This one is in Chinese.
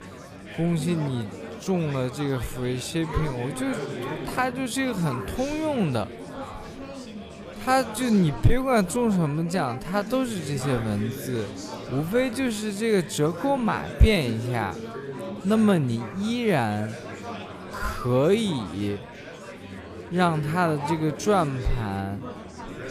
恭喜你中了这个 free shipping，我就它就是一个很通用的，它就你别管中什么奖，它都是这些文字，无非就是这个折扣码变一下。那么你依然可以让它的这个转盘